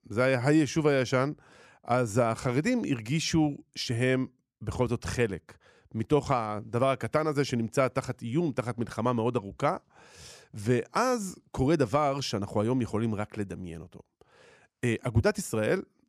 זה היה היישוב הישן, אז החרדים הרגישו שהם בכל זאת חלק מתוך הדבר הקטן הזה שנמצא תחת איום, תחת מלחמה מאוד ארוכה, ואז קורה דבר שאנחנו היום יכולים רק לדמיין אותו. אגודת ישראל,